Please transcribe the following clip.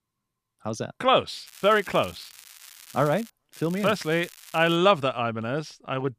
that? Close, very close. All right, fill me Firstly, in. Firstly, I love that Ibanez. I would